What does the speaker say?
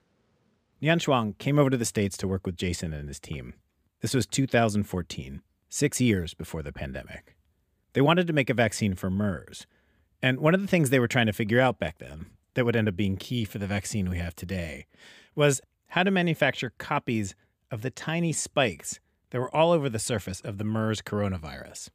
Nian Shuang came over to the States to work with Jason and his team. This was 2014, six years before the pandemic. They wanted to make a vaccine for MERS. And one of the things they were trying to figure out back then that would end up being key for the vaccine we have today was how to manufacture copies of the tiny spikes that were all over the surface of the MERS coronavirus.